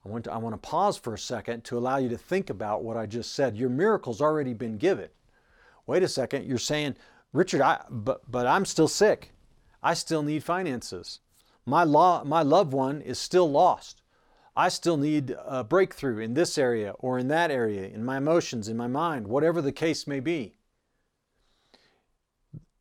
i want to i want to pause for a second to allow you to think about what i just said your miracle's already been given wait a second you're saying richard I, but, but i'm still sick i still need finances my law my loved one is still lost I still need a breakthrough in this area or in that area, in my emotions, in my mind, whatever the case may be.